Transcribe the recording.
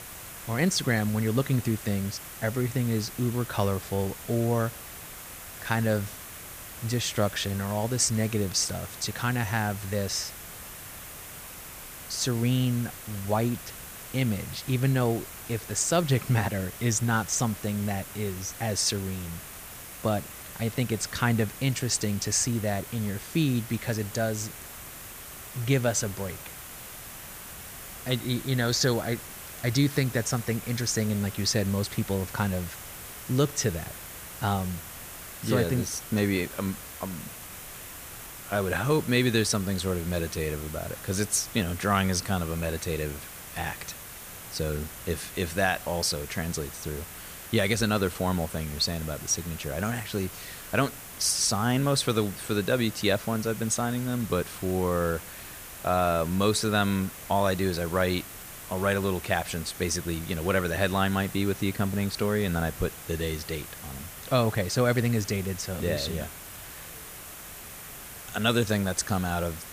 or Instagram when you're looking through things. Everything is uber colorful or kind of destruction or all this negative stuff to kind of have this serene white image, even though if the subject matter is not something that is as serene but i think it's kind of interesting to see that in your feed because it does give us a break I, you know so I, I do think that's something interesting and like you said most people have kind of looked to that um, so yeah, i think th- maybe um, um, i would hope maybe there's something sort of meditative about it because it's you know drawing is kind of a meditative act so if if that also translates through yeah i guess another formal thing you're saying about the signature i don't actually i don't sign most for the for the wtf ones i've been signing them but for uh, most of them all i do is i write i'll write a little caption so basically you know whatever the headline might be with the accompanying story and then i put the day's date on them oh okay so everything is dated so yeah, you know. yeah another thing that's come out of